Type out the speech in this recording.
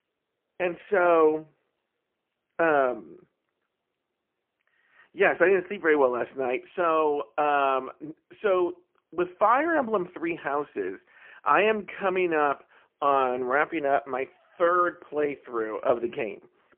And so, um, yeah, so I didn't sleep very well last night. So, um, so, with Fire Emblem Three Houses, I am coming up on wrapping up my third playthrough of the game.